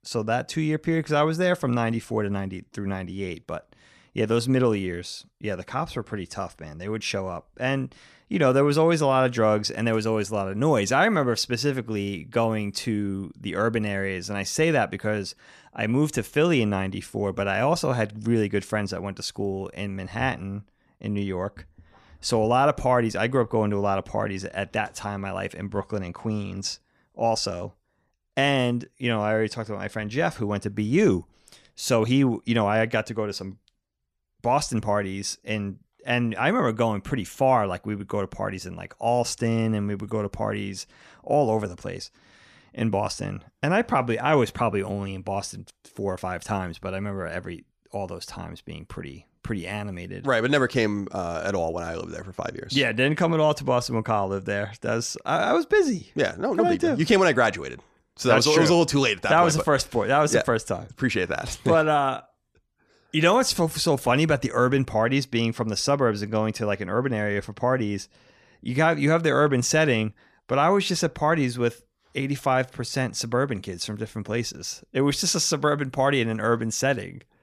so that two- year period because I was there from 94 to 90 through 98 but yeah those middle years, yeah the cops were pretty tough man they would show up and you know there was always a lot of drugs and there was always a lot of noise. I remember specifically going to the urban areas and I say that because I moved to Philly in '94 but I also had really good friends that went to school in Manhattan in New York so a lot of parties i grew up going to a lot of parties at that time in my life in brooklyn and queens also and you know i already talked about my friend jeff who went to bu so he you know i got to go to some boston parties and and i remember going pretty far like we would go to parties in like allston and we would go to parties all over the place in boston and i probably i was probably only in boston four or five times but i remember every all those times being pretty Pretty animated, right? But never came uh, at all when I lived there for five years. Yeah, didn't come at all to Boston when Kyle lived there. That was I, I was busy. Yeah, no, nobody big You came when I graduated, so That's that was true. it was a little too late. At that, that, point, was but, first, that was the first point That was the first time. Appreciate that. but uh you know what's f- so funny about the urban parties being from the suburbs and going to like an urban area for parties? You got you have the urban setting, but I was just at parties with eighty five percent suburban kids from different places. It was just a suburban party in an urban setting.